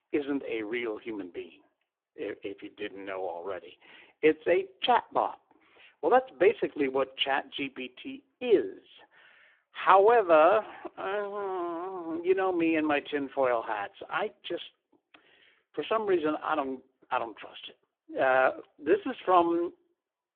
isn't a real human being if you didn't know already it's a chatbot well that's basically what chatgpt is however uh, you know me and my tinfoil hats i just for some reason i don't i don't trust it uh, this is from